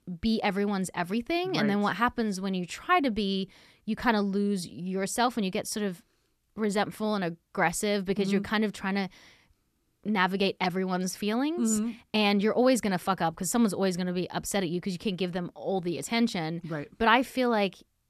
be everyone's everything right. and then what happens when you try to be you kind of lose yourself and you get sort of resentful and aggressive because mm-hmm. you're kind of trying to navigate everyone's feelings mm-hmm. and you're always going to fuck up cuz someone's always going to be upset at you cuz you can't give them all the attention Right. but i feel like